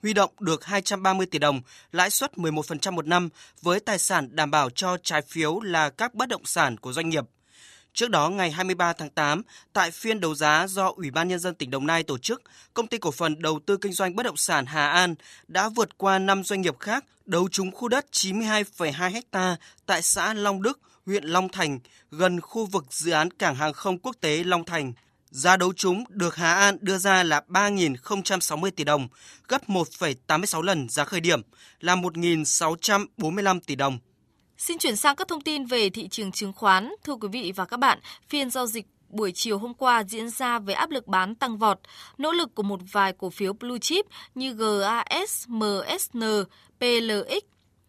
huy động được 230 tỷ đồng, lãi suất 11% một năm với tài sản đảm bảo cho trái phiếu là các bất động sản của doanh nghiệp. Trước đó, ngày 23 tháng 8, tại phiên đấu giá do Ủy ban nhân dân tỉnh Đồng Nai tổ chức, công ty cổ phần đầu tư kinh doanh bất động sản Hà An đã vượt qua 5 doanh nghiệp khác đấu trúng khu đất 92,2 ha tại xã Long Đức, huyện Long Thành, gần khu vực dự án cảng hàng không quốc tế Long Thành. Giá đấu trúng được Hà An đưa ra là 3.060 tỷ đồng, gấp 1,86 lần giá khởi điểm là 1.645 tỷ đồng. Xin chuyển sang các thông tin về thị trường chứng khoán. Thưa quý vị và các bạn, phiên giao dịch buổi chiều hôm qua diễn ra với áp lực bán tăng vọt. Nỗ lực của một vài cổ phiếu blue chip như GAS, MSN, PLX